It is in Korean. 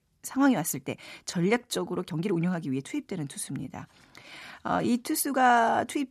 상황이 왔을 때 전략적으로 경기를 운영하기 위해 투입되는 투수입니다. 이 투수가